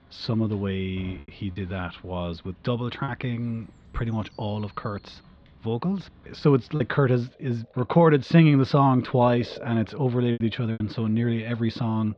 some of the way he did that was with double tracking pretty much all of Kurt's vocals so it's like Kurt has is recorded singing the song twice and it's overlaid with each other and so nearly every song